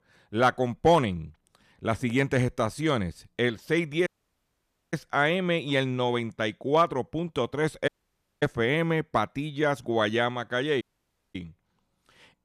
la componen las siguientes estaciones, el 610am y el 94.3fm, Patillas, Guayama, Cayey.